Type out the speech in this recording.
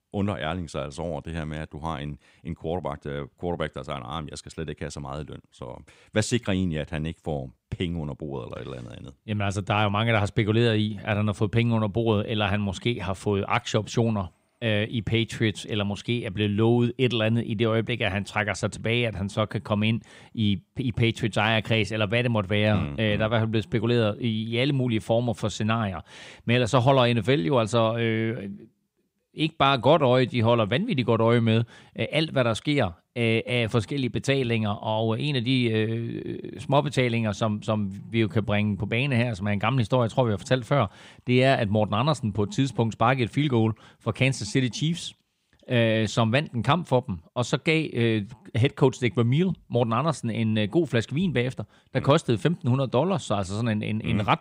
under Erling sig altså over det her med, at du har en, en quarterback, der tager en arm. Jeg skal slet ikke have så meget løn, så hvad sikrer I egentlig, at han ikke får penge under bordet eller et eller andet andet? Jamen altså, der er jo mange, der har spekuleret i, at han har fået penge under bordet, eller han måske har fået aktieoptioner, i Patriots, eller måske er blevet lovet et eller andet i det øjeblik, at han trækker sig tilbage, at han så kan komme ind i i Patriots ejerkreds, eller hvad det måtte være. Mm-hmm. Der er i hvert fald blevet spekuleret i alle mulige former for scenarier. Men ellers så holder NFL jo altså... Øh ikke bare godt øje, de holder vanvittigt godt øje med alt, hvad der sker af forskellige betalinger. Og en af de små betalinger, som vi jo kan bringe på bane her, som er en gammel historie, tror vi har fortalt før, det er, at Morten Andersen på et tidspunkt sparkede et field goal for Kansas City Chiefs. Uh, som vandt en kamp for dem, og så gav uh, headcoach Dick Vermeer, Morten Andersen, en uh, god flaske vin bagefter, der mm-hmm. kostede 1500 dollars, altså sådan en, en, en ret